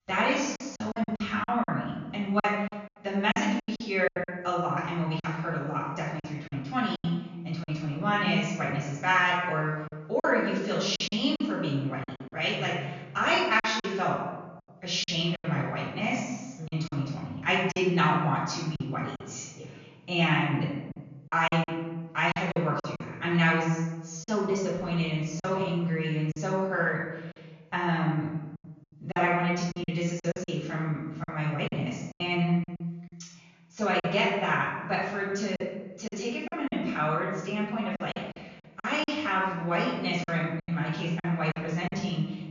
that is so empowering and what the message we hear a lot. And what we have heard a lot definitely through 2020 and 2021 is whiteness is bad, or or you feel shame for being white, right? Mm. Like I actually felt ashamed of my whiteness mm. in 2020. I did not want to be white. Yeah. And I I had to work through that. I mean, I was so disappointed and so angry and so hurt um, that I wanted to, you know, disassociate from, from my whiteness. And so I get that, but for to to take it from an empowered standpoint of like I have whiteness, or in, in my case, I'm white presenting.